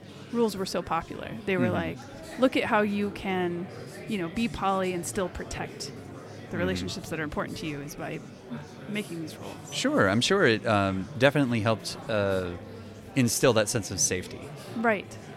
rules were so popular. They were mm-hmm. like, look at how you can. You know, be poly and still protect the mm-hmm. relationships that are important to you is by making these rules. Sure. I'm sure it um, definitely helped uh, instill that sense of safety. Right.